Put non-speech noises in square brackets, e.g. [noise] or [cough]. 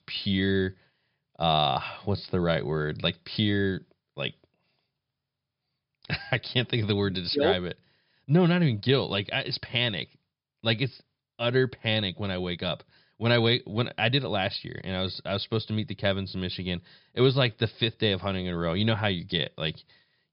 pure uh what's the right word like pure like [laughs] i can't think of the word to describe yep. it no not even guilt like I, it's panic like it's utter panic when i wake up when i wake when i did it last year and i was i was supposed to meet the kevins in michigan it was like the fifth day of hunting in a row you know how you get like